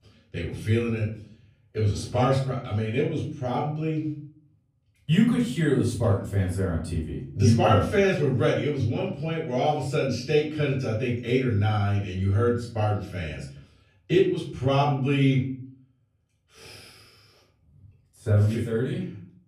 They were feeling it. It was a sparse crowd. I mean, it was probably. You could hear the Spartan fans there on TV. The you Spartan could. fans were ready. It was one point where all of a sudden, State cut it to, I think, eight or nine, and you heard the Spartan fans. It was probably 70, f-